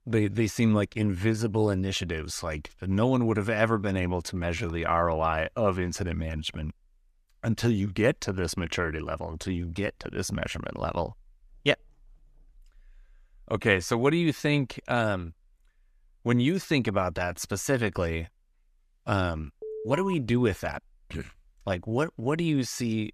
they seem like invisible initiatives like no one would have ever been able to measure the ROI of incident management. Until you get to this maturity level, until you get to this measurement level, yeah. Okay, so what do you think um, when you think about that specifically? Um, what do we do with that? Like, what what do you see